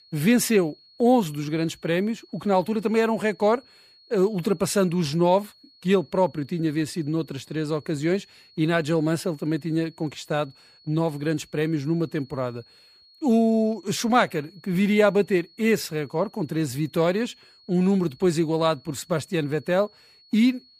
Venceu 11 dos grandes prémios, o que na altura também era um recorde, ultrapassando os 9. Ele próprio tinha vencido noutras três ocasiões e Nigel ele também tinha conquistado nove grandes prémios numa temporada. O Schumacher que viria a bater esse recorde com 13 vitórias, um número depois igualado por Sebastian Vettel e